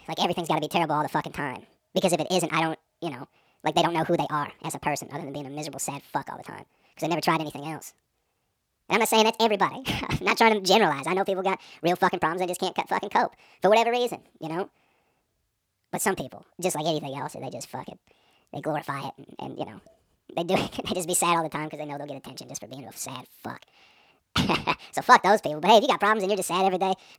Like everything's got to be terrible all the fucking time. Because if it isn't, I don't, you know, like they don't know who they are as a person other than being a miserable, sad fuck all the time. Because they've never tried anything else. And I'm not saying that's everybody, I'm not trying to generalize. I know people got. Real fucking problems, they just can't cut fucking cope for whatever reason, you know. But some people, just like anything else, they just fuck it, they glorify it and, and you know, they do it, they just be sad all the time because they know they'll get attention just for being a sad fuck. so fuck those people. But hey, if you got problems and you're just sad every day